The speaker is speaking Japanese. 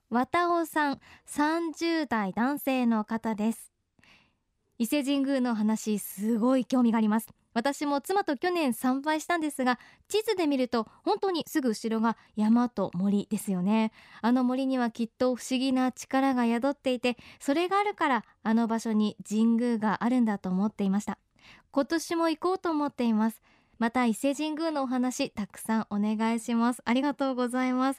ワタオさん三十代男性の方です。伊勢神宮の話すごい興味があります。私も妻と去年参拝したんですが地図で見ると本当にすぐ後ろが山と森ですよねあの森にはきっと不思議な力が宿っていてそれがあるからあの場所に神宮があるんだと思っていました今年も行こうと思っていますまた伊勢神宮のお話たくさんお願いしますありがとうございま